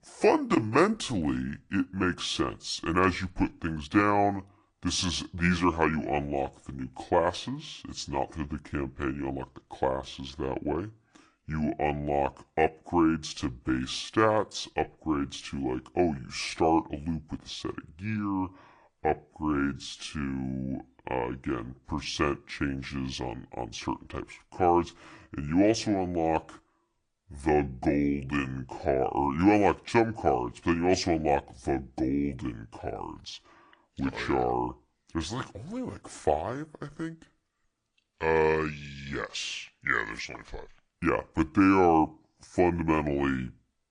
fundamentally, it makes sense. And as you put things down, this is these are how you unlock the new classes. It's not through the campaign you unlock the classes that way. You unlock upgrades to base stats, upgrades to like oh you start a loop with a set of gear, upgrades to uh, again percent changes on on certain types of cards. And you also unlock the golden car or you unlock some cards, but then you also unlock the golden cards, which oh, yeah. are there's like only like five, I think. Uh yes, yeah there's only five. Yeah, but they are fundamentally